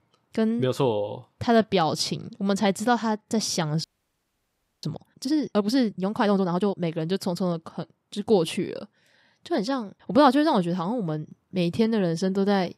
，跟没错，他的表情，我们才知道他在想什么。就是，而不是你用快动作，然后就每个人就匆匆的很就是、过去了，就很像我不知道，就让我觉得好像我们每天的人生都在